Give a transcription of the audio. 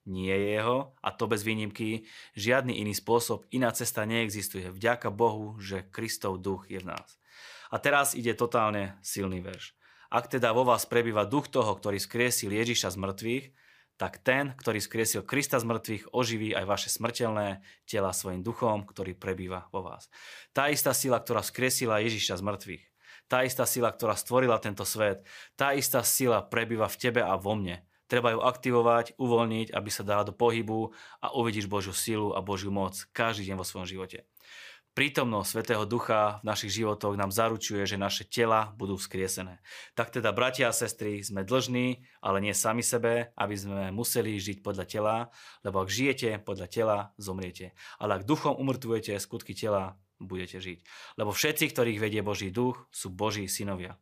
nie je jeho a to bez výnimky. Žiadny iný spôsob, iná cesta neexistuje. Vďaka Bohu, že Kristov duch je v nás. A teraz ide totálne silný verš. Ak teda vo vás prebýva duch toho, ktorý skriesil Ježiša z mŕtvych, tak ten, ktorý skriesil Krista z mŕtvych, oživí aj vaše smrteľné tela svojim duchom, ktorý prebýva vo vás. Tá istá sila, ktorá skriesila Ježiša z mŕtvych, tá istá sila, ktorá stvorila tento svet, tá istá sila prebýva v tebe a vo mne treba ju aktivovať, uvoľniť, aby sa dala do pohybu a uvidíš Božiu silu a Božiu moc každý deň vo svojom živote. Prítomnosť Svetého Ducha v našich životoch nám zaručuje, že naše tela budú vzkriesené. Tak teda, bratia a sestry, sme dlžní, ale nie sami sebe, aby sme museli žiť podľa tela, lebo ak žijete podľa tela, zomriete. Ale ak duchom umrtvujete skutky tela, budete žiť. Lebo všetci, ktorých vedie Boží duch, sú Boží synovia.